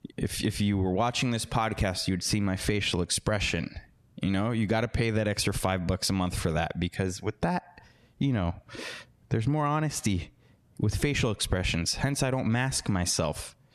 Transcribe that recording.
If, if you were watching this podcast, you'd see my facial expression. You know, you got to pay that extra five bucks a month for that because with that, you know, there's more honesty with facial expressions. Hence, I don't mask myself.